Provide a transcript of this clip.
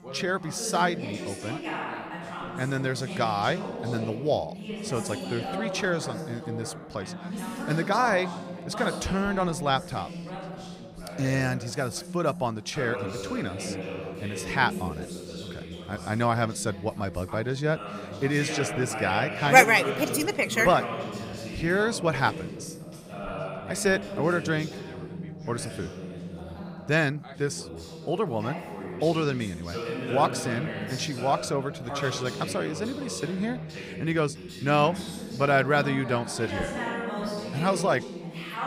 chair beside me open, and then there's a guy, and then the wall. So it's like there are three chairs on, in, in this place. And the guy is kind of turned on his laptop, and he's got his foot up on the chair in between us and his hat on it. Okay. I, I know I haven't said what my bug bite is yet. It is just this guy kind right, of. Right, right. You're painting the picture. But here's what happens I sit, I order a drink, order some food. Then this older woman, older than me anyway, walks in and she walks over to the chair. She's like, I'm sorry, is anybody sitting here? And he goes, No, but I'd rather you don't sit here. And I was like